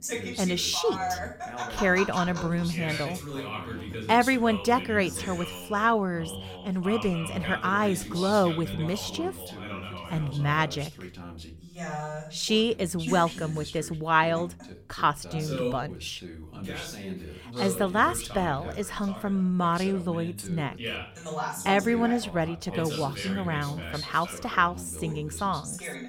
and a sheet carried on a broom handle. Everyone decorates her with flowers and ribbons and her eyes glow with mischief and magic. She is welcome with this wild, costumed bunch. As the last bell is hung from Mari Lloyd's neck. Everyone is ready to go walking around from house to house singing songs.